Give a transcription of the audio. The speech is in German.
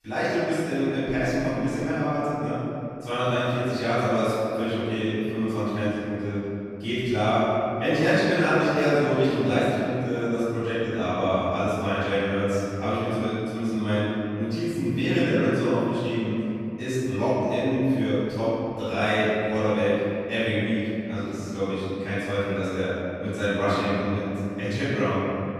im, Re- im, im Passing noch ein bisschen mehr erwartet, ne? 243 Yards, aber ist völlig okay. 25 Fantasy-Punkte geht klar. Wenn ich ehrlich bin, habe ich eher so Richtung 30 Punkte das projected, aber alles fein. Jalen Hurts habe ich mir zumindest in meinen Notizen während der Red Zone aufgeschrieben. Ist locked in für Top 3 Quarterback every week. Also das ist, glaube ich, kein Zweifel, dass der mit seinem Rushing und mit AJ Brown